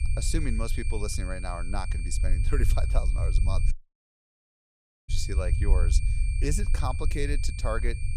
assuming most people listening right now are not going to be spending thirty five thousand dollars a month, agency like yours, is it complicated to target